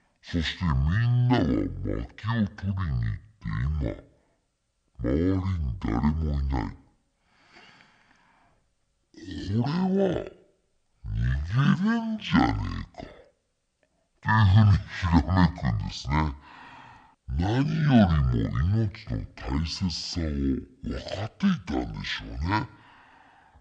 そしてみんなは薪を取りに行って今、周りに誰もいない。これは、逃げれんじゃねえか。というふうにひらめくんですね。何よりも命の大切さを分かっていたんでしょうね